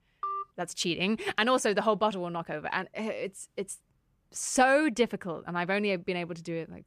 that's cheating, and also the whole bottle will knock over and it's it's so difficult, and I've only been able to do it